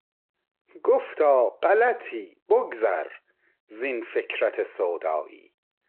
گفتا غلطی بگذر زین فکرت سودایی